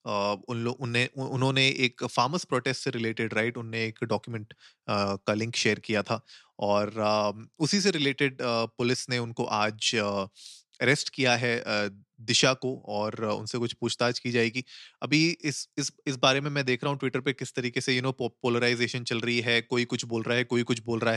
उन लोगों उन्होंने, उन्होंने एक फार्मस प्रोटेस्ट से रिलेटेड right? राइट एक डॉक्यूमेंट का लिंक शेयर किया था और उसी से रिलेटेड पुलिस ने उनको आज अरेस्ट किया है दिशा को और उनसे कुछ पूछताछ की जाएगी अभी इस इस इस बारे में मैं देख रहा हूँ ट्विटर पे किस तरीके से यू नो पोलराइजेशन चल रही है कोई कुछ बोल रहा है कोई कुछ बोल